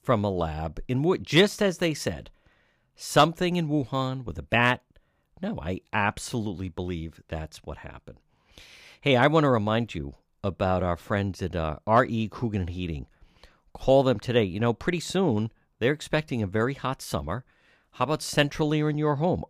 from a lab in what, just as they said, something in wuhan with a bat. No, I absolutely believe that's what happened. Hey, I want to remind you about our friends at uh, RE Coogan and Heating. Call them today. You know, pretty soon they're expecting a very hot summer. How about centrally or in your home?